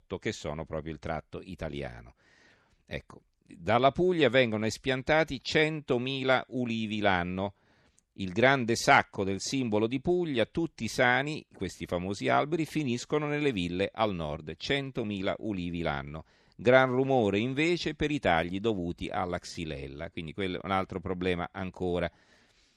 che sono proprio il tratto italiano. Ecco, dalla Puglia vengono espiantati 100.000 ulivi l'anno. Il grande sacco del simbolo di Puglia, tutti sani, questi famosi alberi, finiscono nelle ville al nord, 100.000 ulivi l'anno. Gran rumore invece per i tagli dovuti alla xilella. Quindi è un altro problema ancora.